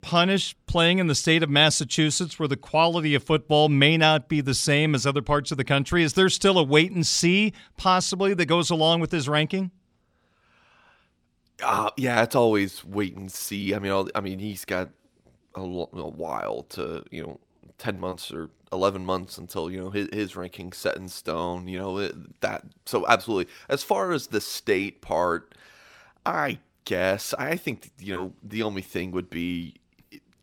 punished playing in the state of Massachusetts, where the quality of football may not be the same as other parts of the country? Is there still a wait and see possibly that goes along with his ranking? Uh yeah, it's always wait and see. I mean, I'll, I mean, he's got a, a while to you know, ten months or eleven months until you know his, his ranking set in stone. You know it, that. So absolutely, as far as the state part. I guess I think you know the only thing would be